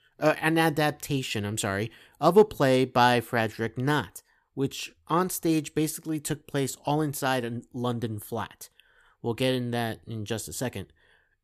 uh, an adaptation. I'm sorry, of a play by Frederick Knott, which on stage basically took place all inside a London flat. We'll get in that in just a second.